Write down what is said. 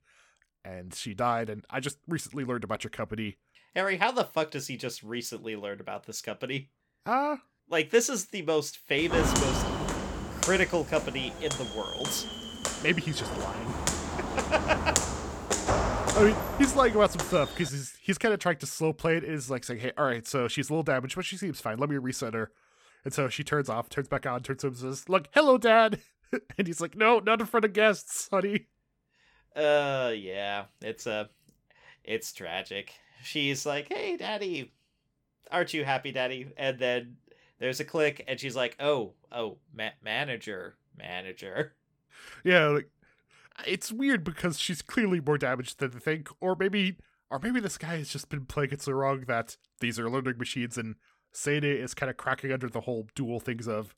and she died. And I just recently learned about your company, Harry. How the fuck does he just recently learn about this company? Uh, like this is the most famous, most critical company in the world. Maybe he's just lying. I mean, he's lying about some stuff because he's he's kind of trying to slow play it. it. Is like saying, hey, all right, so she's a little damaged, but she seems fine. Let me reset her and so she turns off turns back on turns over, and says look hello dad and he's like no not in front of guests honey uh yeah it's a it's tragic she's like hey daddy aren't you happy daddy and then there's a click and she's like oh oh ma- manager manager yeah like it's weird because she's clearly more damaged than they think or maybe or maybe this guy has just been playing it so wrong that these are learning machines and Sene is kind of cracking under the whole dual things of